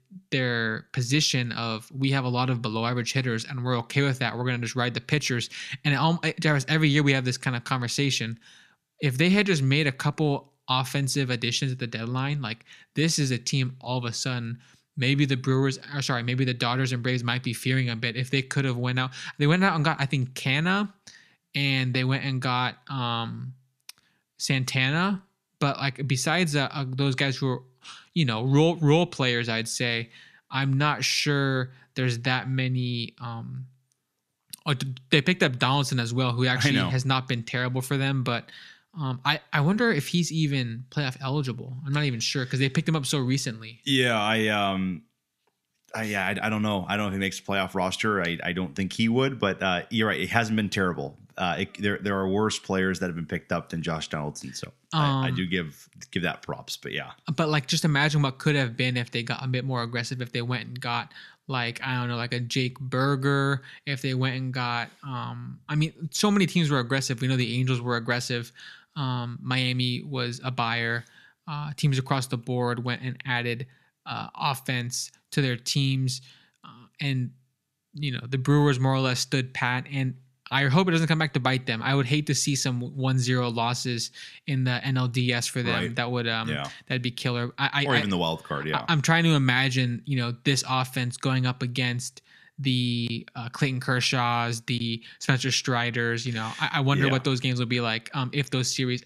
their position of we have a lot of below average hitters and we're okay with that we're going to just ride the pitchers and it all, it, every year we have this kind of conversation if they had just made a couple offensive additions at the deadline like this is a team all of a sudden maybe the brewers are sorry maybe the Dodgers and braves might be fearing a bit if they could have went out they went out and got i think canna and they went and got um santana but like besides uh, uh, those guys who were, you know, role role players. I'd say, I'm not sure there's that many. Um, oh, they picked up Donaldson as well, who actually has not been terrible for them. But, um, I I wonder if he's even playoff eligible. I'm not even sure because they picked him up so recently. Yeah, I um, yeah, I, I don't know. I don't know if he makes the playoff roster. I I don't think he would. But uh, you're right. It hasn't been terrible. Uh, it, there, there are worse players that have been picked up than Josh Donaldson, so I, um, I do give give that props. But yeah, but like, just imagine what could have been if they got a bit more aggressive. If they went and got, like, I don't know, like a Jake Berger. If they went and got, um I mean, so many teams were aggressive. We know the Angels were aggressive. Um, Miami was a buyer. Uh, teams across the board went and added uh, offense to their teams, uh, and you know the Brewers more or less stood pat and. I hope it doesn't come back to bite them. I would hate to see some 1-0 losses in the NLDS for them. Right. That would um yeah. that'd be killer. I Or I, even the wild card, yeah. I, I'm trying to imagine, you know, this offense going up against the uh, Clayton Kershaws, the Spencer Striders, you know. I, I wonder yeah. what those games will be like um, if those series